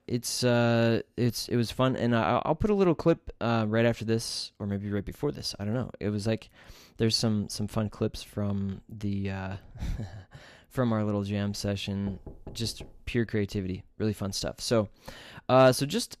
it's uh it's it was fun and I I'll put a little clip uh right after this or maybe right before this. I don't know. It was like there's some some fun clips from the uh From our little jam session, just pure creativity, really fun stuff. So, uh, so just